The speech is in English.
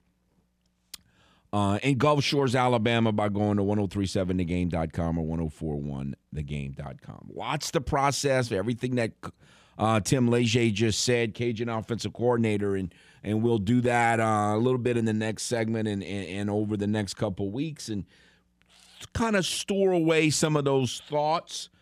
uh, in Gulf Shores, Alabama. By going to 1037thegame.com or 1041thegame.com, watch the process. Everything that uh, Tim Lejeune just said, Cajun offensive coordinator, and and we'll do that uh, a little bit in the next segment and and, and over the next couple weeks and. Kind of store away some of those thoughts,